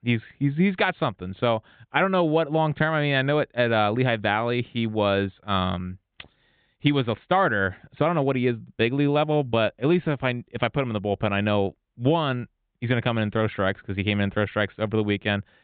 He's he's he's got something so i don't know what long term i mean i know it at uh, lehigh valley he was um he was a starter so i don't know what he is at the big league level but at least if i if i put him in the bullpen i know one he's going to come in and throw strikes because he came in and throw strikes over the weekend